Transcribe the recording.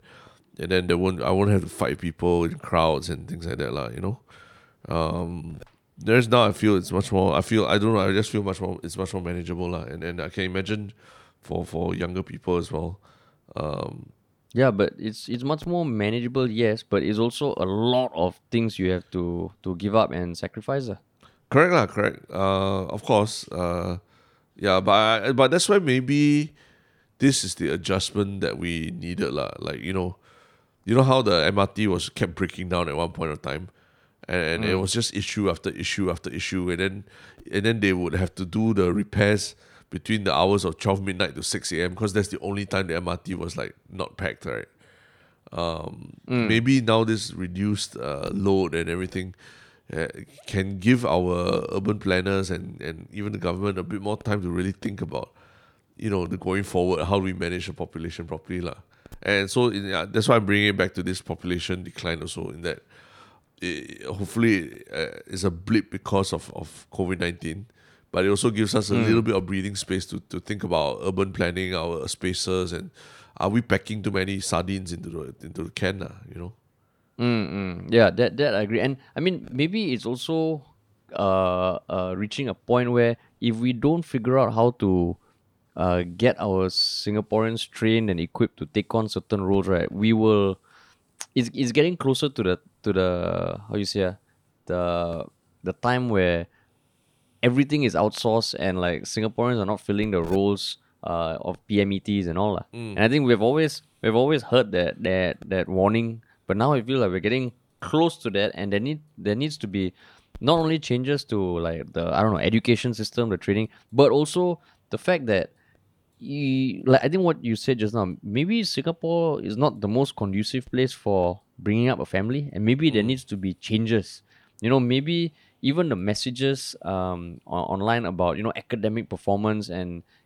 and then there won't I won't have to fight people in crowds and things like that, la, you know. Um, there's now I feel it's much more I feel I don't know, I just feel much more it's much more manageable, la, And and I can imagine for, for younger people as well. Um, yeah, but it's it's much more manageable, yes, but it's also a lot of things you have to, to give up and sacrifice. Eh. Correct, la, correct. Uh of course. Uh, yeah, but I, but that's why maybe this is the adjustment that we needed. La. Like, you know, you know how the MRT was kept breaking down at one point of time? And, and mm. it was just issue after issue after issue and then and then they would have to do the repairs between the hours of twelve midnight to six AM, because that's the only time the MRT was like not packed, right? Um, mm. Maybe now this reduced uh, load and everything uh, can give our urban planners and, and even the government a bit more time to really think about, you know, the going forward how do we manage the population properly, la. And so uh, that's why I bring it back to this population decline also in that it, hopefully uh, it's a blip because of, of COVID nineteen. But it also gives us a mm. little bit of breathing space to to think about urban planning, our spaces, and are we packing too many sardines into the, into the can? Nah, you know. Mm-mm. Yeah. That. That. I agree. And I mean, maybe it's also uh, uh, reaching a point where if we don't figure out how to uh, get our Singaporeans trained and equipped to take on certain roles, right? We will. It's is getting closer to the to the how you say uh, the the time where Everything is outsourced, and like Singaporeans are not filling the roles uh, of PMETs and all that. Mm. And I think we've always we've always heard that that that warning, but now I feel like we're getting close to that, and there need there needs to be not only changes to like the I don't know education system, the training, but also the fact that, he, like I think what you said just now, maybe Singapore is not the most conducive place for bringing up a family, and maybe mm. there needs to be changes. You know, maybe even the messages um, online about you know academic performance and